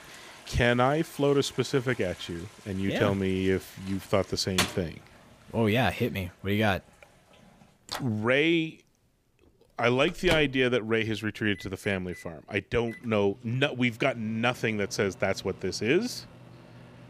Can I float a specific at you and you yeah. tell me if you've thought the same thing? Oh yeah, hit me. What do you got? Ray I like the idea that Ray has retreated to the family farm. I don't know. No, we've got nothing that says that's what this is.